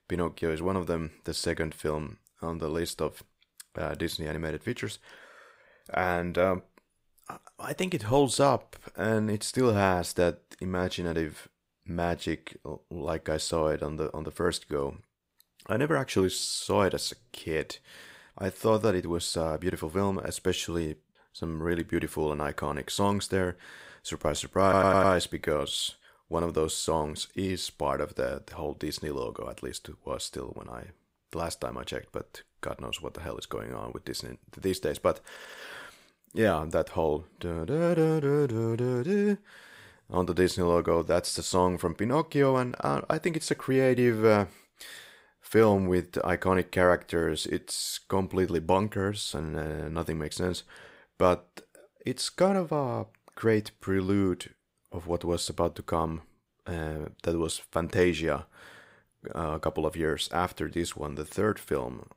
Pinocchio is one of them, the second film on the list of uh, Disney animated features. And uh, I think it holds up, and it still has that imaginative magic, like I saw it on the on the first go. I never actually saw it as a kid. I thought that it was a beautiful film, especially some really beautiful and iconic songs there. Surprise, surprise! Because one of those songs is part of the the whole Disney logo. At least it was still when I the last time I checked. But God knows what the hell is going on with Disney these days. But yeah, that whole da, da, da, da, da, da, da, da, on the Disney logo. That's the song from Pinocchio, and I think it's a creative uh, film with iconic characters. It's completely bonkers and uh, nothing makes sense, but it's kind of a great prelude of what was about to come. Uh, that was Fantasia, a couple of years after this one, the third film